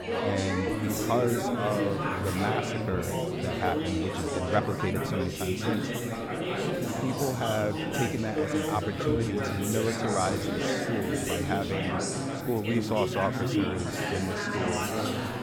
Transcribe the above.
and because of the massacre that happened which has been replicated so many times since people have taken that as an opportunity to militarize the schools by having school resource officers in the schools